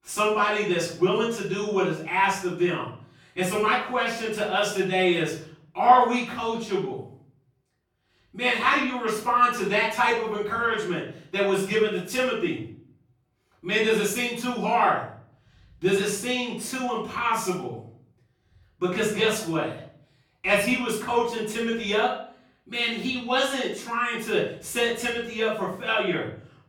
somebody that's willing to do what is asked of them. And so, my question to us today is Are we coachable? Man, how do you respond to that type of encouragement that was given to Timothy? Man, does it seem too hard? Does it seem too impossible? Because guess what? As he was coaching Timothy up, man, he wasn't trying to set Timothy up for failure.